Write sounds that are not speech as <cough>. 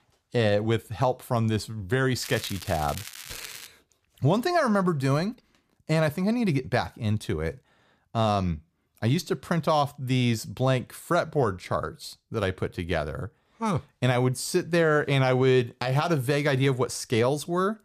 eh, with help from this very sketchy tab <laughs> one thing i remember doing and I think I need to get back into it. Um, I used to print off these blank fretboard charts that I put together, huh. and I would sit there and I would—I had a vague idea of what scales were.